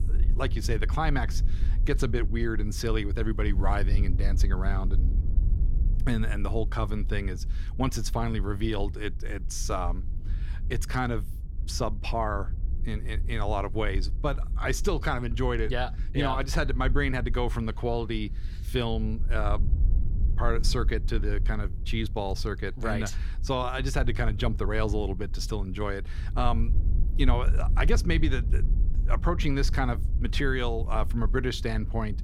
like you say the climax gets a bit weird and silly with everybody writhing and dancing around and and and the whole coven thing is once it's finally revealed it it's um it's kind of subpar in in, in a lot of ways but I still kind of enjoyed it yeah you yeah. know I just had to, my brain had to go from the quality film uh part of circuit to the kind of cheese ball circuit. Right. Then. So I just had to kind of jump the rails a little bit to still enjoy it. Um, you know, I guess maybe that approaching this kind of material uh, from a British standpoint,